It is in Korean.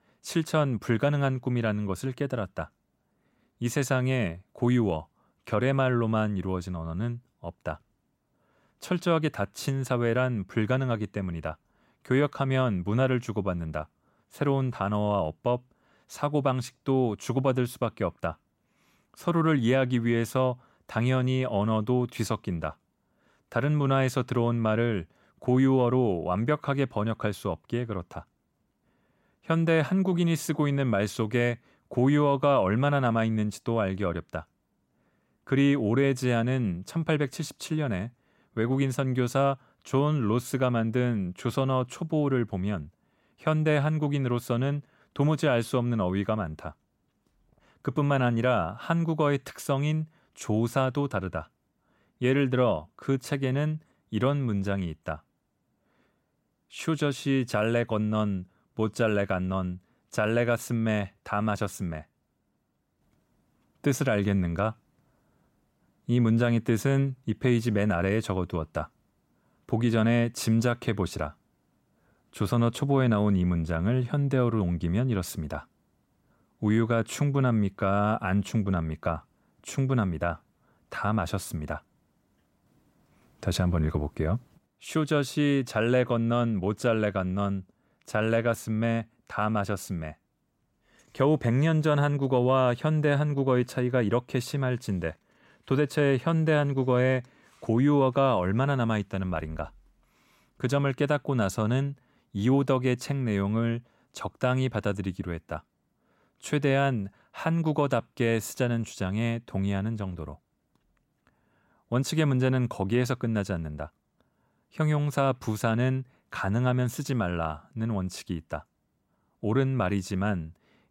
실천 불가능한 꿈이라는 것을 깨달았다. 이 세상에 고유어 결의 말로만 이루어진 언어는 없다. 철저하게 닫힌 사회란 불가능하기 때문이다. 교역하면 문화를 주고받는다. 새로운 단어와 어법, 사고방식도 주고받을 수밖에 없다. 서로를 이해하기 위해서 당연히 언어도 뒤섞인다. 다른 문화에서 들어온 말을 고유어로 완벽하게 번역할 수 없기에 그렇다. 현대 한국인이 쓰고 있는 말 속에 고유어가 얼마나 남아있는지도 알기 어렵다. 그리 오래지 않은 1877년에 외국인 선교사 존 로스가 만든 조선어 초보어를 보면 현대 한국인으로서는 도무지 알수 없는 어휘가 많다. 그뿐만 아니라 한국어의 특성인 조사도 다르다. 예를 들어 그 책에는 이런 문장이 있다. 셔저시 잘래 건넌못 잘래 갔넌 잘래 갔슴매 다 마셨슴매. 뜻을 알겠는가? 이 문장의 뜻은 이 페이지 맨 아래에 적어두었다. 보기 전에 짐작해보시라. 조선어 초보에 나온 이 문장을 현대어로 옮기면 이렇습니다. 우유가 충분합니까? 안 충분합니까? 충분합니다. 다 마셨습니다. 다시 한번 읽어볼게요. 쇼저시 잘래 건넌 못 잘래 건넌 잘래 갔음에 다 마셨음에 겨우 100년 전 한국어와 현대 한국어의 차이가 이렇게 심할진데 도대체 현대한국어에 고유어가 얼마나 남아있다는 말인가? 그 점을 깨닫고 나서는 이오덕의 책 내용을 적당히 받아들이기로 했다. 최대한 한국어답게 쓰자는 주장에 동의하는 정도로. 원칙의 문제는 거기에서 끝나지 않는다. 형용사 부사는 가능하면 쓰지 말라는 원칙이 있다. 옳은 말이지만